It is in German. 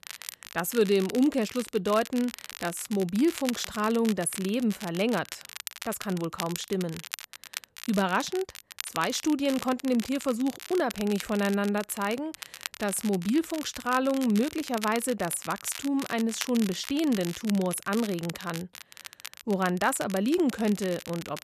Das würde im Umkehrschluss bedeuten, dass Mobilfunkstrahlung das Leben verlängert. Das kann wohl kaum stimmen. Überraschend: Zwei Studien konnten im Tierversuch unabhängig voneinander zeigen, dass Mobilfunkstrahlung möglicherweise das Wachstum eines schon bestehenden Tumors anregen kann. Woran das aber liegen könnte und ob